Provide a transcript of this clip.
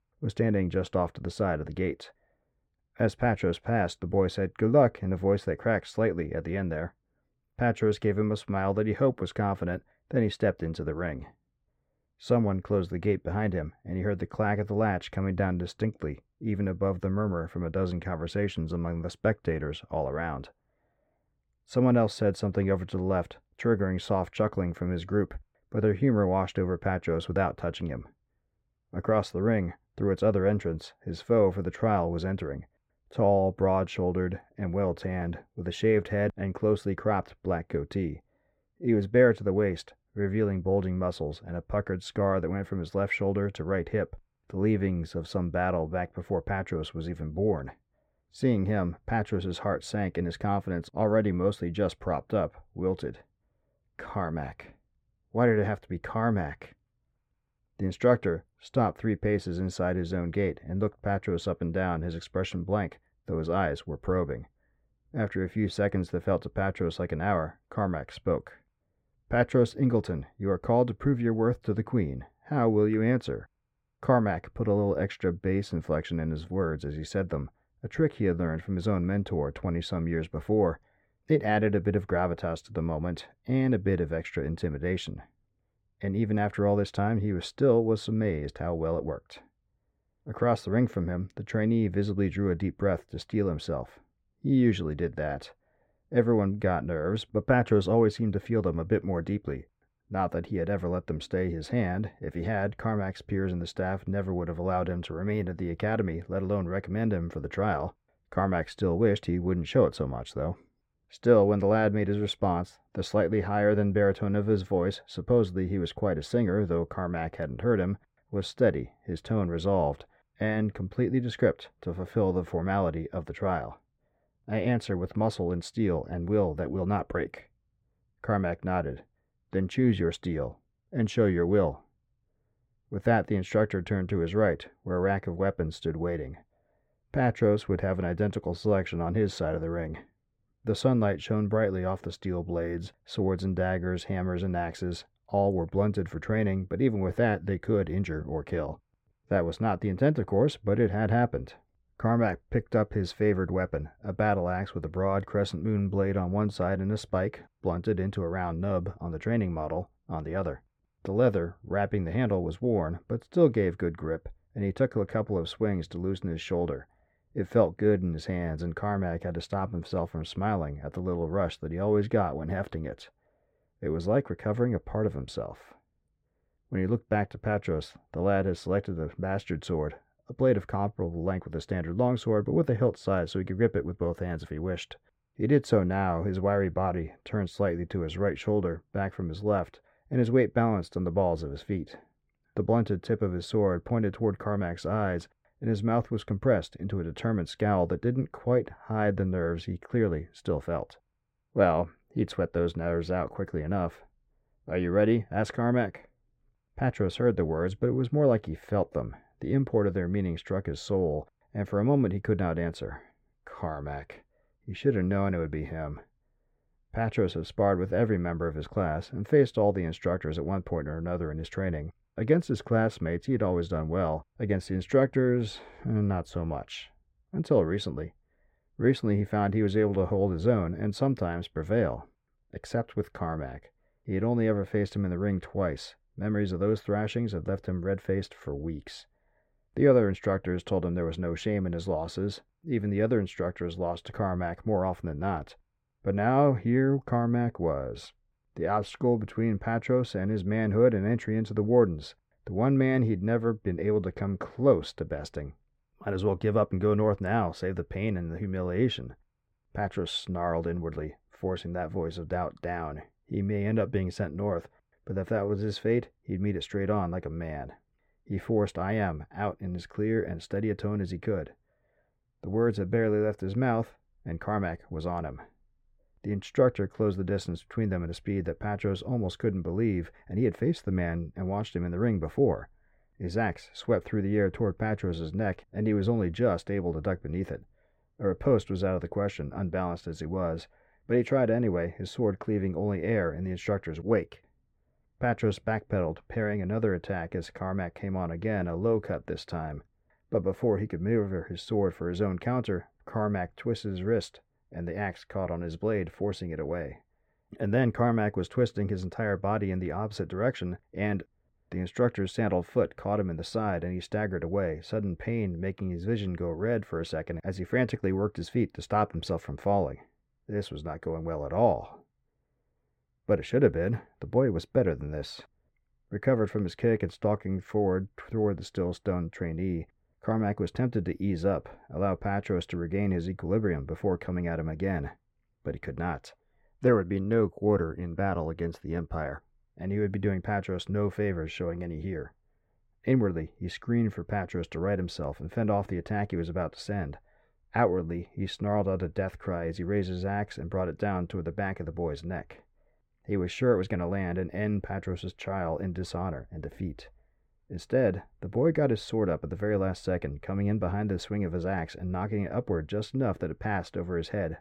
was standing just off to the side of the gates. as patros passed, the boy said "good luck" in a voice that cracked slightly at the end there patros gave him a smile that he hoped was confident, then he stepped into the ring. someone closed the gate behind him, and he heard the clack of the latch coming down distinctly, even above the murmur from a dozen conversations among the spectators all around. someone else said something over to the left, triggering soft chuckling from his group, but their humor washed over patros without touching him. across the ring, through its other entrance, his foe for the trial was entering. Tall, broad-shouldered, and well-tanned, with a shaved head and closely cropped black goatee, he was bare to the waist, revealing bulging muscles and a puckered scar that went from his left shoulder to right hip—the leavings of some battle back before Patros was even born. Seeing him, Patros's heart sank, and his confidence, already mostly just propped up, wilted. Carmack. Why did it have to be Carmack? the instructor stopped three paces inside his own gate and looked patros up and down, his expression blank, though his eyes were probing. after a few seconds that felt to patros like an hour, carmack spoke: "patros ingleton, you are called to prove your worth to the queen. how will you answer?" carmack put a little extra bass inflection in his words as he said them, a trick he had learned from his own mentor twenty some years before. it added a bit of gravitas to the moment and a bit of extra intimidation. And even after all this time he was still was amazed how well it worked. Across the ring from him, the trainee visibly drew a deep breath to steel himself. He usually did that. everyone got nerves, but Patros always seemed to feel them a bit more deeply. Not that he had ever let them stay his hand. If he had, Carmack's peers and the staff never would have allowed him to remain at the academy, let alone recommend him for the trial. Carmack still wished he wouldn't show it so much though. Still, when the lad made his response, the slightly higher than baritone of his voice-supposedly he was quite a singer, though Carmack hadn't heard him-was steady, his tone resolved, and completely descript to fulfill the formality of the trial. I answer with muscle and steel and will that will not break. Carmack nodded. Then choose your steel, and show your will. With that the instructor turned to his right, where a rack of weapons stood waiting. Patros would have an identical selection on his side of the ring the sunlight shone brightly off the steel blades swords and daggers hammers and axes all were blunted for training but even with that they could injure or kill that was not the intent of course but it had happened carmack picked up his favored weapon a battle axe with a broad crescent moon blade on one side and a spike blunted into a round nub on the training model on the other the leather wrapping the handle was worn but still gave good grip and he took a couple of swings to loosen his shoulder it felt good in his hands, and Carmack had to stop himself from smiling at the little rush that he always got when hefting it. It was like recovering a part of himself. When he looked back to Patros, the lad had selected a bastard sword, a blade of comparable length with a standard longsword, but with a hilt side so he could grip it with both hands if he wished. He did so now, his wiry body turned slightly to his right shoulder, back from his left, and his weight balanced on the balls of his feet. The blunted tip of his sword pointed toward Carmack's eyes and his mouth was compressed into a determined scowl that didn't quite hide the nerves he clearly still felt. well, he'd sweat those nerves out quickly enough. "are you ready?" asked carmack. patros heard the words, but it was more like he felt them. the import of their meaning struck his soul, and for a moment he could not answer. carmack! he should have known it would be him. patros had sparred with every member of his class, and faced all the instructors at one point or another in his training. Against his classmates, he had always done well. Against the instructors, not so much. Until recently. Recently, he found he was able to hold his own and sometimes prevail. Except with Carmack. He had only ever faced him in the ring twice. Memories of those thrashings had left him red faced for weeks. The other instructors told him there was no shame in his losses. Even the other instructors lost to Carmack more often than not. But now, here Carmack was. The obstacle between Patros and his manhood and entry into the wardens—the one man he'd never been able to come close to besting—might as well give up and go north now, save the pain and the humiliation. Patros snarled inwardly, forcing that voice of doubt down. He may end up being sent north, but if that was his fate, he'd meet it straight on like a man. He forced "I am" out in as clear and steady a tone as he could. The words had barely left his mouth, and Carmack was on him. The instructor closed the distance between them at a speed that Patros almost couldn't believe, and he had faced the man and watched him in the ring before. His axe swept through the air toward Patros's neck, and he was only just able to duck beneath it. A riposte was out of the question, unbalanced as he was, but he tried anyway, his sword cleaving only air in the instructor's wake. Patros backpedaled, parrying another attack as Carmack came on again, a low cut this time. But before he could maneuver his sword for his own counter, Carmack twisted his wrist and the axe caught on his blade forcing it away and then carmack was twisting his entire body in the opposite direction and the instructor's sandal foot caught him in the side and he staggered away sudden pain making his vision go red for a second as he frantically worked his feet to stop himself from falling this was not going well at all but it should have been the boy was better than this recovered from his kick and stalking forward toward the still stunned trainee Carmack was tempted to ease up, allow Patros to regain his equilibrium before coming at him again, but he could not. There would be no quarter in battle against the Empire, and he would be doing Patros no favors showing any here. Inwardly, he screamed for Patros to right himself and fend off the attack he was about to send. Outwardly, he snarled out a death cry as he raised his axe and brought it down toward the back of the boy's neck. He was sure it was going to land and end Patros's trial in dishonor and defeat. Instead, the boy got his sword up at the very last second, coming in behind the swing of his axe and knocking it upward just enough that it passed over his head